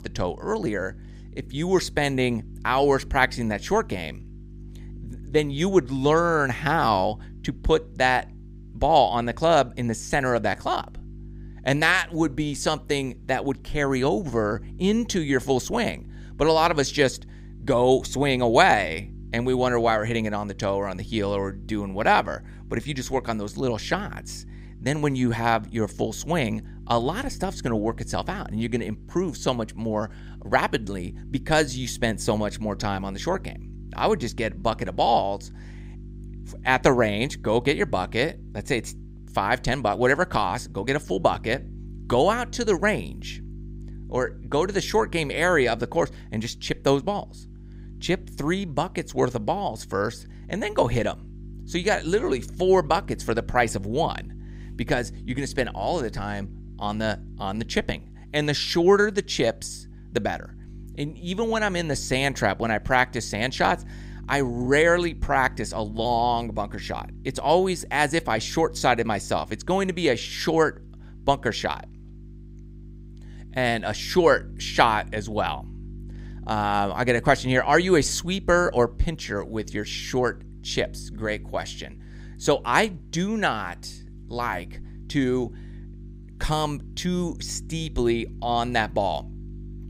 the toe earlier, if you were spending hours practicing that short game, then you would learn how to put that ball on the club in the center of that club. And that would be something that would carry over into your full swing. But a lot of us just go swing away and we wonder why we're hitting it on the toe or on the heel or doing whatever. But if you just work on those little shots, then when you have your full swing, a lot of stuff's gonna work itself out and you're gonna improve so much more rapidly because you spent so much more time on the short game. I would just get a bucket of balls at the range, go get your bucket. Let's say it's 5 10 bucks, whatever it costs, go get a full bucket. Go out to the range or go to the short game area of the course and just chip those balls. Chip 3 buckets worth of balls first and then go hit them. So you got literally 4 buckets for the price of 1 because you're going to spend all of the time on the on the chipping. And the shorter the chips, the better and even when i'm in the sand trap when i practice sand shots i rarely practice a long bunker shot it's always as if i short-sighted myself it's going to be a short bunker shot and a short shot as well uh, i get a question here are you a sweeper or pincher with your short chips great question so i do not like to come too steeply on that ball